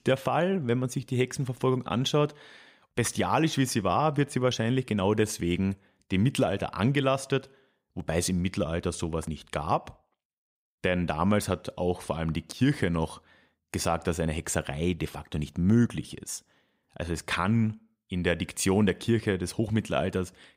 der Fall, wenn man sich die Hexenverfolgung anschaut. Bestialisch wie sie war, wird sie wahrscheinlich genau deswegen dem Mittelalter angelastet, wobei es im Mittelalter sowas nicht gab. Denn damals hat auch vor allem die Kirche noch gesagt, dass eine Hexerei de facto nicht möglich ist. Also es kann in der Diktion der Kirche des Hochmittelalters